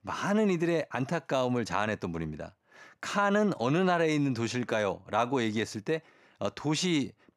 많은 이들의 안타까움을 자아냈던 분입니다. 칸은 어느 나라에 있는 도시일까요?라고 얘기했을 때 도시